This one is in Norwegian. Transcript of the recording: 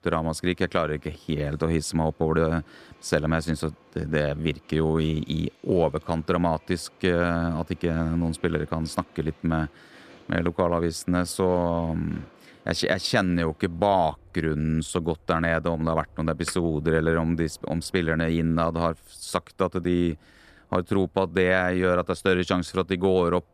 ramaskrik. Jeg klarer ikke helt å hisse meg opp over det. Selv om jeg syns det virker jo i, i overkant dramatisk uh, at ikke noen spillere kan snakke litt med, med lokalavisene. Så jeg kjenner jo ikke bakgrunnen så godt der nede. Om det har vært noen episoder, eller om, de, om spillerne innad har sagt at de har tro på at det gjør at det er større sjanse for at de går opp